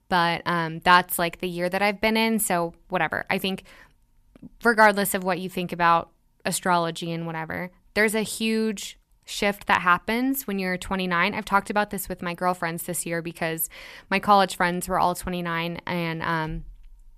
but um, that's like the year that I've been in. So, whatever. I think, regardless of what you think about astrology and whatever, there's a huge Shift that happens when you're 29. I've talked about this with my girlfriends this year because my college friends were all 29, and um,